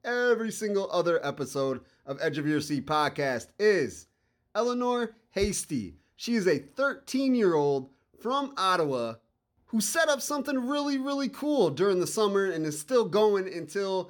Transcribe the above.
every single other episode of Edge of Your Seat Podcast, is Eleanor Hasty. She is a 13 year old from Ottawa who set up something really really cool during the summer and is still going until